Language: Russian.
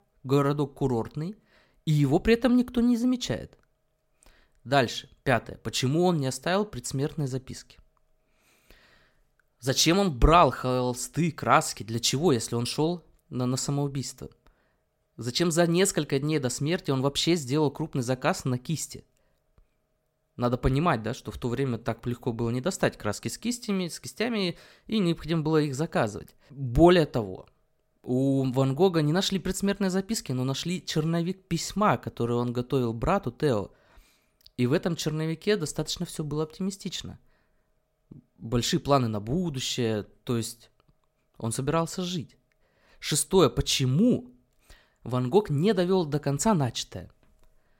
городок курортный. И его при этом никто не замечает. Дальше, пятое, почему он не оставил предсмертной записки? Зачем он брал холсты, краски? Для чего, если он шел на, на самоубийство? Зачем за несколько дней до смерти он вообще сделал крупный заказ на кисти? Надо понимать, да, что в то время так легко было не достать краски с кистями, с кистями, и необходимо было их заказывать. Более того. У Ван Гога не нашли предсмертной записки, но нашли черновик письма, который он готовил брату Тео. И в этом черновике достаточно все было оптимистично. Большие планы на будущее, то есть он собирался жить. Шестое. Почему Ван Гог не довел до конца начатое?